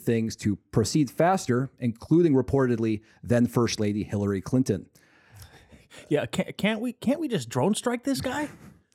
things to proceed faster including reportedly then first lady hillary clinton yeah can, can't, we, can't we just drone strike this guy.